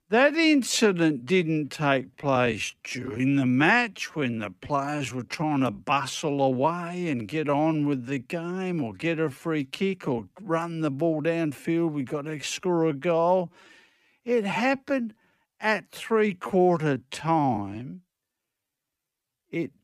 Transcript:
that incident didn't take place during the match when the players were trying to bustle away and get on with the game or get a free kick or run the ball downfield. We got to score a goal. It happened at three quarter time. It